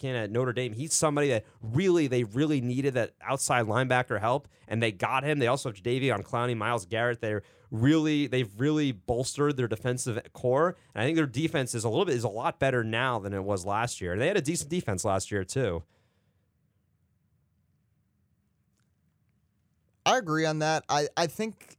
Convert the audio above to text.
at Notre Dame. He's somebody that really they really needed that outside linebacker help, and they got him. They also have Davy on Clowney, Miles Garrett there. Really, they've really bolstered their defensive core, and I think their defense is a little bit is a lot better now than it was last year. And they had a decent defense last year too. I agree on that. I I think